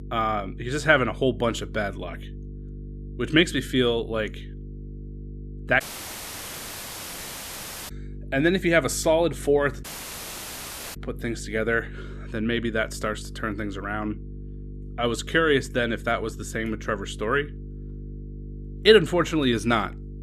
Um, he's just having a whole bunch of bad luck, which makes me feel like that And then if you have a solid four at the can put things together. Then maybe that starts to turn things around. I was curious then if that was the same with Trevor's story. It unfortunately is not.